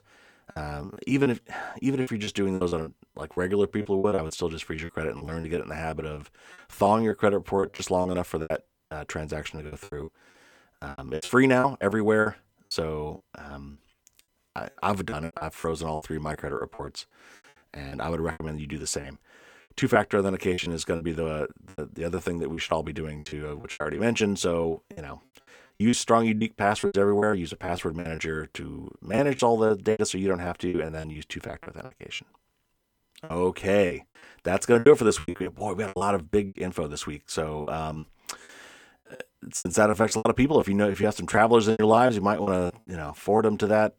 even if, even if you're just doing those on like regular people would, I would still just freeze your credit and learn to get it in the habit of thawing your credit report just long enough for that uh, transaction to go through. Um, it's free now everywhere. So, um, I, I've done it. I've frozen all three of my credit reports and I would recommend you do the same. Two-factor authentication is going to be the, the the other thing that we should all be doing too, which I already mentioned. So you know, use strong, unique passwords everywhere. Use a password manager to manage all the data, so you don't have to. And then use two-factor authentication. Okay, that's going to do it for this week. Boy, we had a lot of big info this week. So um, since that affects a lot of people, if you know if you have some travelers in your lives, you might want to you know forward them to that,